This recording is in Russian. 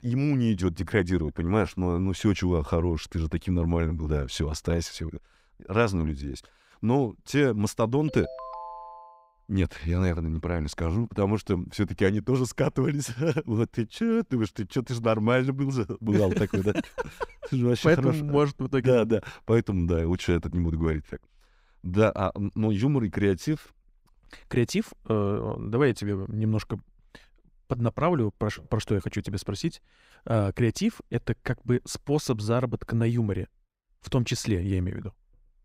ему не идет деградировать. Понимаешь, ну, ну все, чувак, хорош, ты же таким нормальным был, да, все, остайся, все. Разные люди есть. Но те мастодонты. Нет, я, наверное, неправильно скажу, потому что все таки они тоже скатывались. Вот ты что? Ты что, ты же нормально был? такой, да? Ты же вообще может, в Да, да. Поэтому, да, лучше я не буду говорить. Да, но юмор и креатив... Креатив, давай я тебе немножко поднаправлю, про что я хочу тебя спросить. Креатив — это как бы способ заработка на юморе. В том числе, я имею в виду.